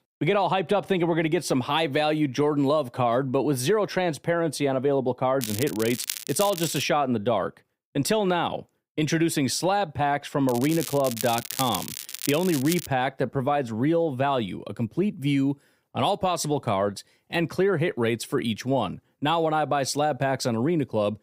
We get all hyped up thinking we're going to get some high value Jordan Love card, but with zero transparency on available cards and hit rates, it's all just a shot in the dark. Until now, introducing slab packs from ArenaClub.com. the only repack that provides real value, a complete view on all possible cards, and clear hit rates for each one. Now, when I buy slab packs on Arena Club,